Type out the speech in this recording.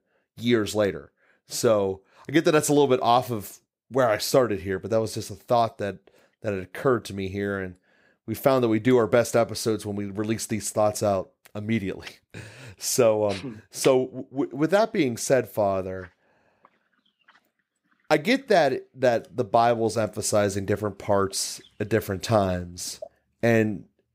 years later so i get that that's a little bit off of where i started here but that was just a thought that that had occurred to me here and we found that we do our best episodes when we release these thoughts out immediately so um so w- with that being said father i get that that the bible's emphasizing different parts at different times and